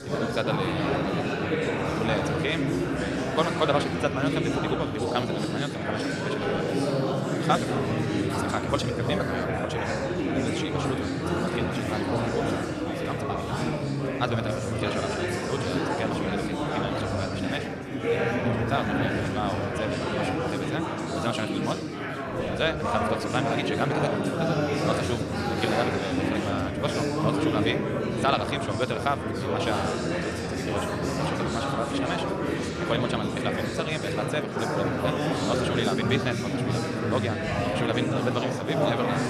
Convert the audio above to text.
תלמדו קצת על, אה, לא יודע, אה, גידול צמחים, וכל דבר שקצת מעניין אתכם, תלכו תיגעו פה ותראו כמה זה באמת מעניין אתכם וכמה יש לכם passion לדבר הזה. אחר כך... סליחה, ככל שמתקדמים בקריירה וככל שבאמת מגיעים לאיזושהי בשלות ו- וצריכים להתחיל מה שנקרא לבחור כיוון, גם, ה- גם הסביבה מצפה מאיתנו, אז באמת אני חושב שמתחיל השלב של ההתמקצעות, של להסתכל על משהו ולהגיד, אוקיי, okay, אותי מעניין עכשיו חוויית משתמש, אה, או ניהול מוצר, אז אני הולך לחברה או לצוות או למה שמתמחה בזה, וזה מה שאני הולך ללמוד. עם זה, אני חייב לפתוח סוגריים ולהגיד שגם בתוך ההתמקצעות הזאת, מאוד חשוב, ויקיר נגע בזה בחלק מהתשובה שלו, מאוד חשוב להביא סל ערכים שהוא הרבה יותר רחב ממה שההתמקצעות הספציפית דורשת. כך שוב את הדוגמה של חוות משתמש, אז אני יכול ללמוד שם על איך לאפיין מוצרים, ואיך לעצב, וכולי וכולי וכולי, אבל מאוד חשוב לי להבין ביזנס, מאוד חשוב לי להבין טכנולוגיה, מאוד חשוב לי להבין עוד הרבה דברים מסביב, מעבר